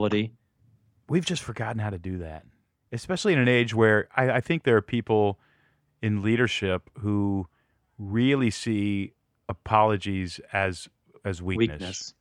We've just forgotten how to do that, especially in an age where I, I think there are people in leadership who really see apologies as. As weakness, weakness.